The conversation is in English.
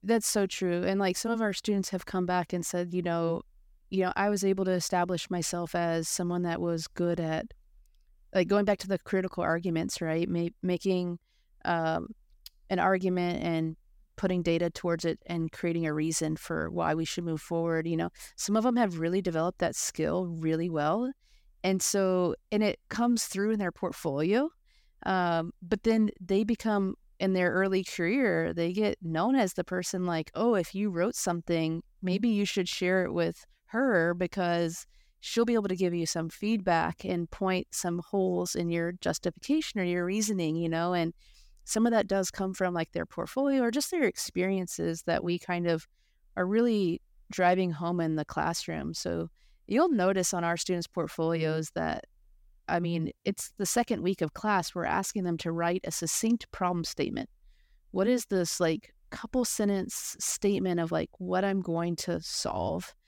that's so true and like some of our students have come back and said you know you know i was able to establish myself as someone that was good at like going back to the critical arguments right Make, making um an argument and putting data towards it and creating a reason for why we should move forward you know some of them have really developed that skill really well and so and it comes through in their portfolio um but then they become in their early career, they get known as the person like, oh, if you wrote something, maybe you should share it with her because she'll be able to give you some feedback and point some holes in your justification or your reasoning, you know? And some of that does come from like their portfolio or just their experiences that we kind of are really driving home in the classroom. So you'll notice on our students' portfolios that. I mean, it's the second week of class. We're asking them to write a succinct problem statement. What is this like couple sentence statement of like what I'm going to solve?